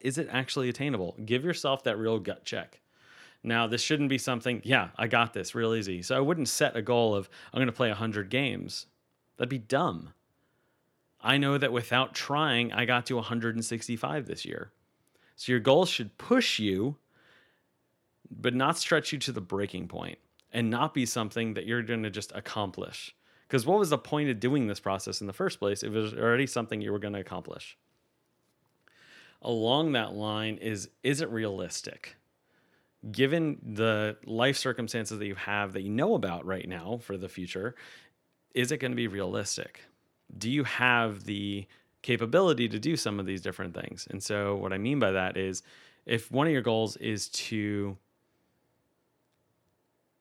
Is it actually attainable? Give yourself that real gut check. Now, this shouldn't be something, yeah, I got this real easy. So I wouldn't set a goal of, I'm going to play 100 games. That'd be dumb. I know that without trying, I got to 165 this year. So your goals should push you, but not stretch you to the breaking point and not be something that you're going to just accomplish because what was the point of doing this process in the first place? If it was already something you were going to accomplish. Along that line is is it realistic? Given the life circumstances that you have that you know about right now for the future, is it going to be realistic? Do you have the capability to do some of these different things? And so what I mean by that is if one of your goals is to